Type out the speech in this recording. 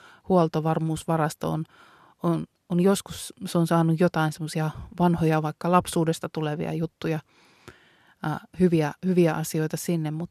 huoltovarmuusvarasto on, on, on joskus se on saanut jotain semmoisia vanhoja vaikka lapsuudesta tulevia juttuja. Ää, hyviä, hyviä asioita sinne.